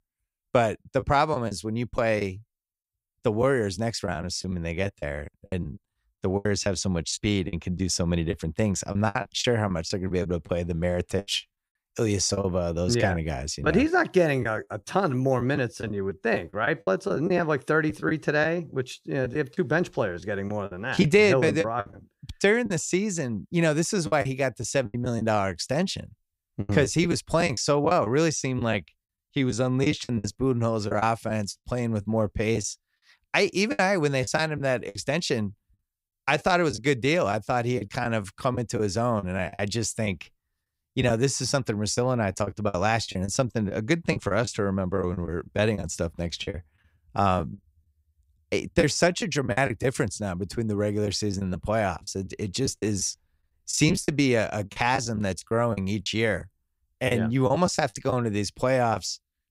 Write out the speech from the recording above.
But the problem is when you play the Warriors next round, assuming they get there and the Warriors have so much speed and can do so many different things. I'm not sure how much they're going to be able to play the Maritich, Ilyasova, those yeah. kind of guys. You but know? he's not getting a, a ton more minutes than you would think, right? Bledsoe didn't he have like 33 today? Which you know, they have two bench players getting more than that. He did like but they, during the season. You know, this is why he got the 70 million dollar extension because mm-hmm. he was playing so well. It really seemed like he was unleashed in this Budenholzer offense, playing with more pace. I even I when they signed him that extension. I thought it was a good deal. I thought he had kind of come into his own. And I, I just think, you know, this is something Rosillo and I talked about last year. And it's something, a good thing for us to remember when we're betting on stuff next year. Um, it, there's such a dramatic difference now between the regular season and the playoffs. It, it just is, seems to be a, a chasm that's growing each year. And yeah. you almost have to go into these playoffs